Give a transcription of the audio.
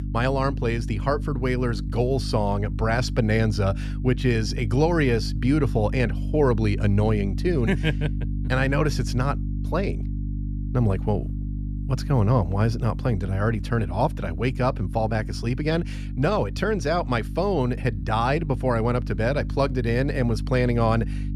My alarm plays the Hartford Whalers Goal Song, Brass Bonanza, which is a glorious, beautiful, and horribly annoying tune. and I notice it's not playing. And I'm like, well, what's going on? Why is it not playing? Did I already turn it off? Did I wake up and fall back asleep again? No, it turns out my phone had died before I went up to bed. I plugged it in and was planning on,